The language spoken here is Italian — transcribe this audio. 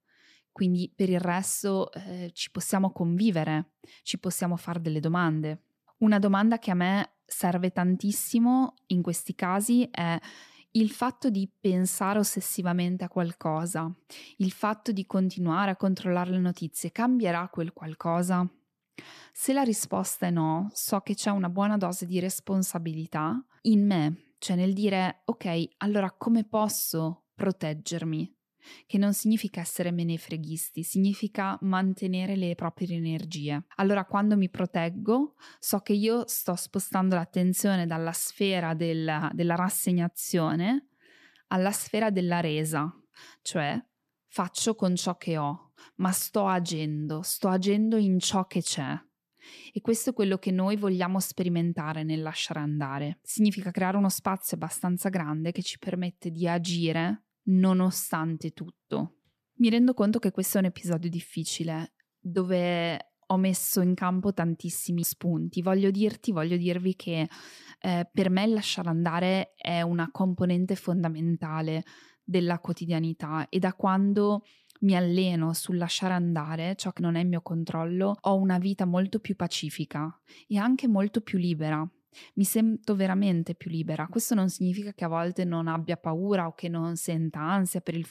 Quindi per il resto eh, ci possiamo convivere, ci possiamo fare delle domande. Una domanda che a me serve tantissimo in questi casi è il fatto di pensare ossessivamente a qualcosa, il fatto di continuare a controllare le notizie, cambierà quel qualcosa? Se la risposta è no, so che c'è una buona dose di responsabilità in me, cioè nel dire ok, allora come posso proteggermi? Che non significa essere mene freghisti, significa mantenere le proprie energie. Allora, quando mi proteggo, so che io sto spostando l'attenzione dalla sfera del, della rassegnazione alla sfera della resa: cioè faccio con ciò che ho, ma sto agendo, sto agendo in ciò che c'è. E questo è quello che noi vogliamo sperimentare nel lasciare andare. Significa creare uno spazio abbastanza grande che ci permette di agire. Nonostante tutto. Mi rendo conto che questo è un episodio difficile dove ho messo in campo tantissimi spunti. Voglio dirti: voglio dirvi che eh, per me lasciare andare è una componente fondamentale della quotidianità e da quando mi alleno sul lasciare andare, ciò che non è il mio controllo, ho una vita molto più pacifica e anche molto più libera mi sento veramente più libera questo non significa che a volte non abbia paura o che non senta ansia per il